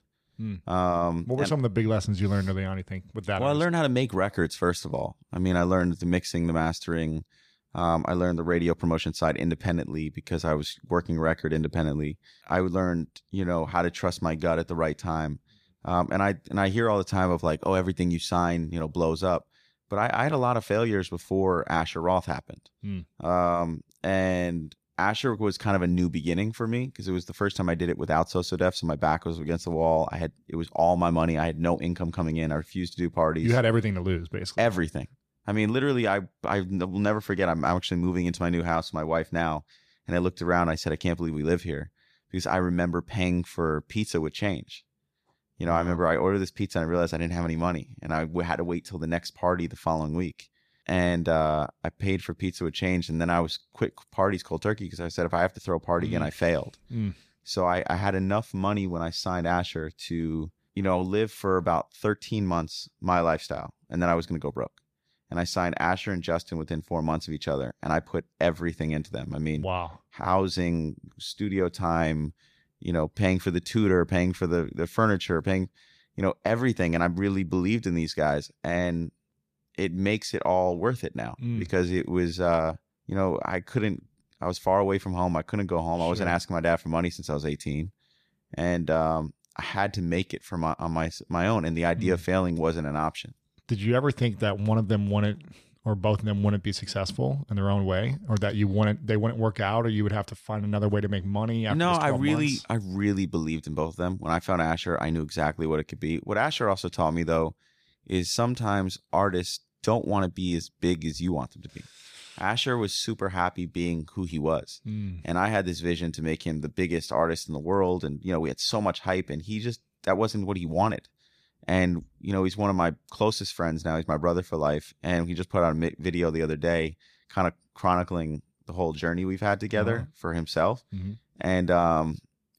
Mm. Um, what were and, some of the big lessons you learned early on, you think, with that? Well, interest? I learned how to make records, first of all. I mean, I learned the mixing, the mastering. Um, I learned the radio promotion side independently because I was working record independently. I learned, you know, how to trust my gut at the right time. Um, and I and I hear all the time of like, oh, everything you sign, you know, blows up. But I, I had a lot of failures before Asher Roth happened. Mm. Um, and... Asher was kind of a new beginning for me because it was the first time I did it without Soso so, so my back was against the wall. I had it was all my money. I had no income coming in. I refused to do parties. You had everything to lose, basically. Everything. I mean, literally, I, I will never forget. I'm actually moving into my new house with my wife now, and I looked around. I said, I can't believe we live here because I remember paying for pizza with change. You know, mm-hmm. I remember I ordered this pizza and I realized I didn't have any money and I had to wait till the next party the following week and uh, i paid for pizza with change and then i was quick parties cold turkey because i said if i have to throw a party mm. again i failed mm. so I, I had enough money when i signed asher to you know live for about 13 months my lifestyle and then i was going to go broke and i signed asher and justin within four months of each other and i put everything into them i mean wow housing studio time you know paying for the tutor paying for the the furniture paying you know everything and i really believed in these guys and it makes it all worth it now mm. because it was, uh, you know, I couldn't. I was far away from home. I couldn't go home. Sure. I wasn't asking my dad for money since I was eighteen, and um, I had to make it for my on my my own. And the idea mm. of failing wasn't an option. Did you ever think that one of them wanted or both of them wouldn't be successful in their own way, or that you wouldn't, they wouldn't work out, or you would have to find another way to make money? After no, I really, months? I really believed in both of them. When I found Asher, I knew exactly what it could be. What Asher also taught me, though is sometimes artists don't want to be as big as you want them to be. Asher was super happy being who he was. Mm. And I had this vision to make him the biggest artist in the world and you know we had so much hype and he just that wasn't what he wanted. And you know he's one of my closest friends now he's my brother for life and we just put out a video the other day kind of chronicling the whole journey we've had together uh-huh. for himself. Mm-hmm. And um